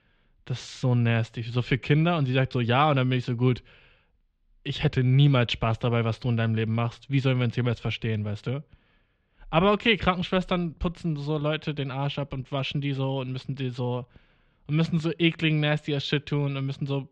Das ist so nasty. So für Kinder und sie sagt so ja und dann bin ich so gut. Ich hätte niemals Spaß dabei, was du in deinem Leben machst. Wie sollen wir uns jemals verstehen, weißt du? Aber okay, Krankenschwestern putzen so Leute den Arsch ab und waschen die so und müssen die so. Und müssen so ekligen, nasty as shit tun und müssen so